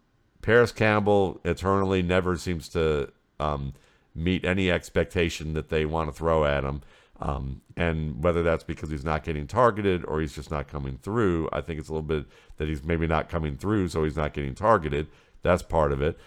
Paris Campbell eternally never seems to um, meet any expectation that they want to throw at him, um, and whether that's because he's not getting targeted or he's just not coming through, I think it's a little bit that he's maybe not coming through, so he's not getting targeted. That's part of it.